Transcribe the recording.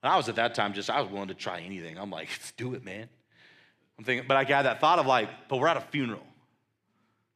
And I was at that time, just, I was willing to try anything. I'm like, let's do it, man. I'm thinking, but I got that thought of like, but we're at a funeral.